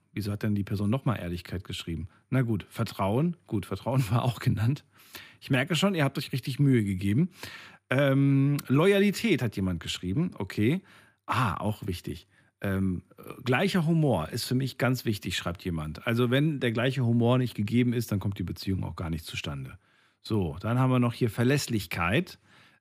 Wieso hat denn die Person nochmal Ehrlichkeit geschrieben? Na gut, Vertrauen. Gut, Vertrauen war auch genannt. Ich merke schon, ihr habt euch richtig Mühe gegeben. Ähm, Loyalität hat jemand geschrieben. Okay. Ah, auch wichtig. Ähm, gleicher Humor ist für mich ganz wichtig, schreibt jemand. Also, wenn der gleiche Humor nicht gegeben ist, dann kommt die Beziehung auch gar nicht zustande. So, dann haben wir noch hier Verlässlichkeit,